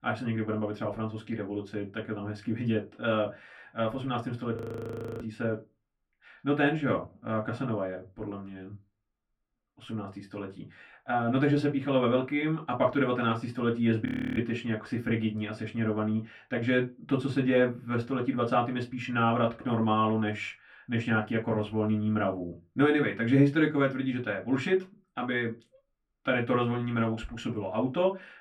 až se někdy budeme bavit třeba o francouzské revoluci, tak je tam hezky vidět. V 18. století se, no ten, že jo, Kasanova je podle mě 18. století. Uh, no takže se píchalo ve velkým a pak to 19. století je zbytečně jako si frigidní a sešněrovaný. Takže to, co se děje ve století 20. je spíš návrat k normálu, než, než nějaký jako rozvolnění mravů. No anyway, takže historikové tvrdí, že to je bullshit, aby tady to rozvolnění mravů způsobilo auto.